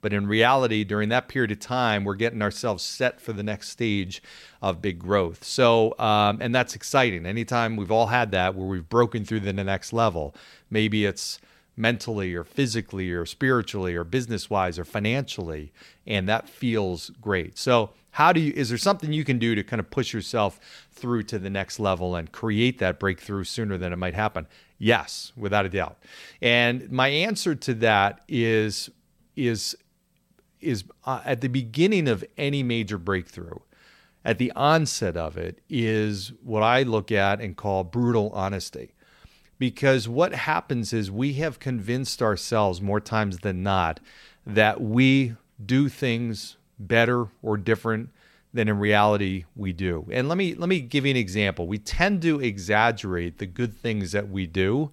But in reality, during that period of time, we're getting ourselves set for the next stage of big growth. So, um, and that's exciting. Anytime we've all had that where we've broken through the next level, maybe it's. Mentally or physically or spiritually or business wise or financially, and that feels great. So, how do you, is there something you can do to kind of push yourself through to the next level and create that breakthrough sooner than it might happen? Yes, without a doubt. And my answer to that is, is, is uh, at the beginning of any major breakthrough, at the onset of it, is what I look at and call brutal honesty. Because what happens is we have convinced ourselves more times than not that we do things better or different than in reality we do and let me let me give you an example we tend to exaggerate the good things that we do